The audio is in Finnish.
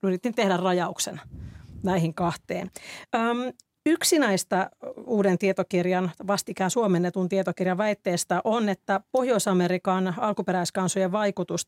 yritin tehdä rajauksen näihin kahteen. Öm, yksi näistä uuden tietokirjan, vastikään Suomennetun tietokirjan väitteestä on, että Pohjois-Amerikan alkuperäiskansojen vaikutus